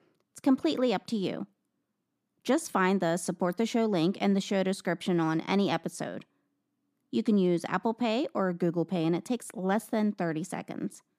It's completely up to you. Just find the Support the Show link in the show description on any episode. You can use Apple Pay or Google Pay and it takes less than 30 seconds.